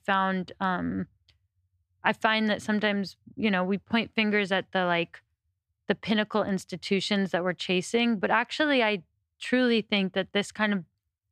found. Um, I find that sometimes, you know, we point fingers at the like the pinnacle institutions that we're chasing. But actually, I truly think that this kind of